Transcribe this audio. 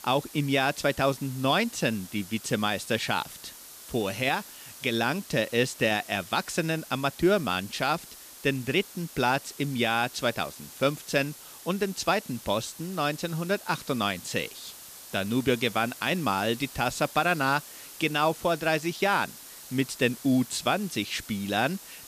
auch im Jahr 2019 die Vizemeisterschaft. Vorher gelangte es der Erwachsenen-Amateurmannschaft den dritten Platz im Jahr 2015 und den zweiten Posten 1998. Danubio gewann einmal die Tassa Paraná genau vor 30 Jahren mit den U-20-Spielern,